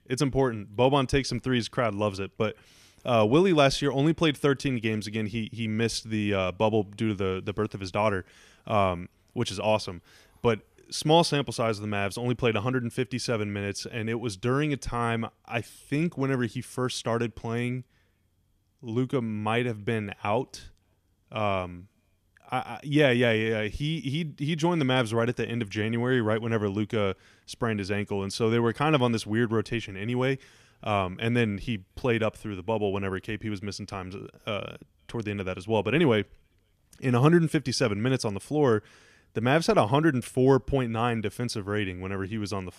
it's important Boban takes some threes crowd loves it but uh, Willie last year only played 13 games again he he missed the uh, bubble due to the the birth of his daughter um, which is awesome but small sample size of the Mavs only played 157 minutes and it was during a time i think whenever he first started playing Luca might have been out um I, I yeah yeah yeah he he he joined the Mavs right at the end of January right whenever Luca sprained his ankle and so they were kind of on this weird rotation anyway um and then he played up through the bubble whenever KP was missing times to, uh toward the end of that as well but anyway in 157 minutes on the floor the Mavs had a 104.9 defensive rating whenever he was on the